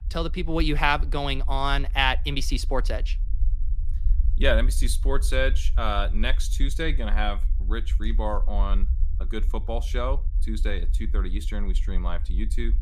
tell the people what you have going on at nbc sports edge yeah nbc sports edge uh, next tuesday going to have rich rebar on a good football show tuesday at 2 30 eastern we stream live to